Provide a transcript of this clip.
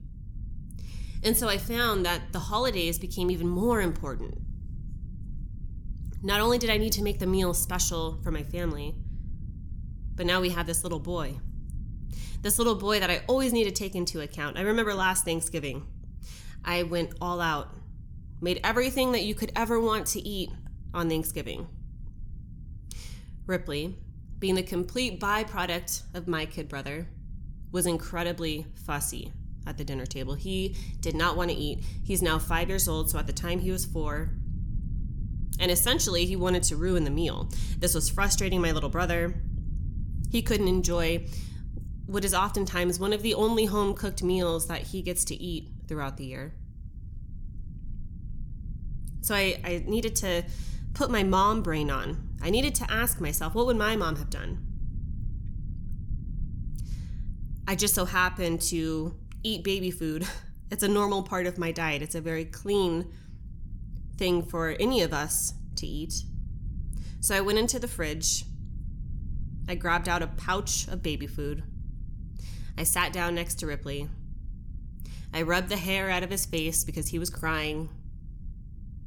And so I found that the holidays became even more important. Not only did I need to make the meal special for my family, but now we have this little boy. This little boy that I always need to take into account. I remember last Thanksgiving, I went all out, made everything that you could ever want to eat on Thanksgiving. Ripley, being the complete byproduct of my kid brother. Was incredibly fussy at the dinner table. He did not want to eat. He's now five years old, so at the time he was four. And essentially, he wanted to ruin the meal. This was frustrating my little brother. He couldn't enjoy what is oftentimes one of the only home cooked meals that he gets to eat throughout the year. So I, I needed to put my mom brain on. I needed to ask myself what would my mom have done? I just so happened to eat baby food. It's a normal part of my diet. It's a very clean thing for any of us to eat. So I went into the fridge. I grabbed out a pouch of baby food. I sat down next to Ripley. I rubbed the hair out of his face because he was crying.